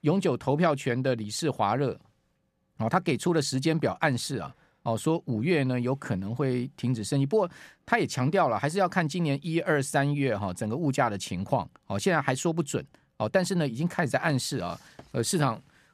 永久投票权的理事华热哦，他给出了时间表暗示啊，哦，说五月呢有可能会停止升息，不过他也强调了，还是要看今年一二三月哈、哦、整个物价的情况，哦，现在还说不准哦，但是呢，已经开始在暗示啊，呃，市场